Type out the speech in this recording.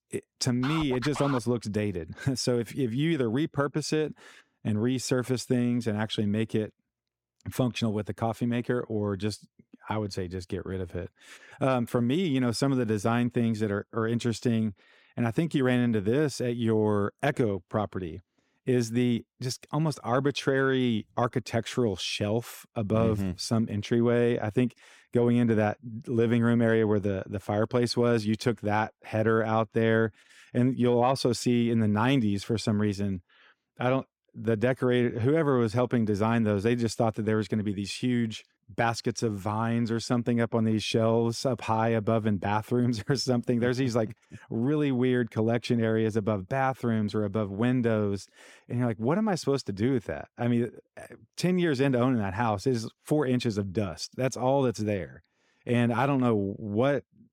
it, to me, it just almost looks dated. So, if, if you either repurpose it and resurface things and actually make it functional with the coffee maker, or just, I would say, just get rid of it. Um, for me, you know, some of the design things that are, are interesting, and I think you ran into this at your Echo property is the just almost arbitrary architectural shelf above mm-hmm. some entryway i think going into that living room area where the the fireplace was you took that header out there and you'll also see in the 90s for some reason i don't the decorator whoever was helping design those they just thought that there was going to be these huge Baskets of vines or something up on these shelves up high above in bathrooms or something. There's these like really weird collection areas above bathrooms or above windows. And you're like, what am I supposed to do with that? I mean, 10 years into owning that house is four inches of dust. That's all that's there. And I don't know what.